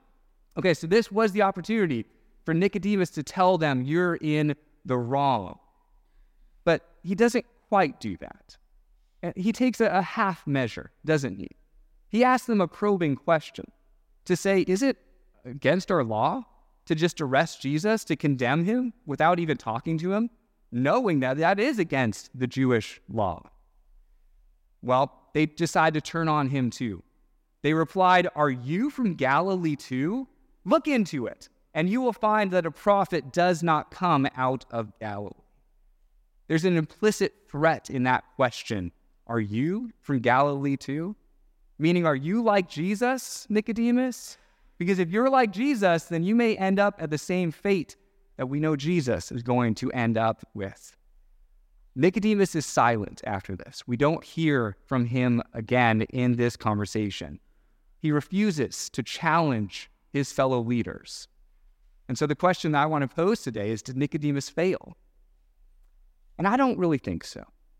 Okay, so this was the opportunity for Nicodemus to tell them you're in the wrong. But he doesn't quite do that. He takes a half measure, doesn't he? He asked them a probing question to say, is it against our law? To just arrest Jesus to condemn him without even talking to him, knowing that that is against the Jewish law. Well, they decide to turn on him too. They replied, "Are you from Galilee too? Look into it, and you will find that a prophet does not come out of Galilee." There's an implicit threat in that question: "Are you from Galilee too?" Meaning, are you like Jesus, Nicodemus? Because if you're like Jesus, then you may end up at the same fate that we know Jesus is going to end up with. Nicodemus is silent after this. We don't hear from him again in this conversation. He refuses to challenge his fellow leaders. And so the question that I want to pose today is Did Nicodemus fail? And I don't really think so.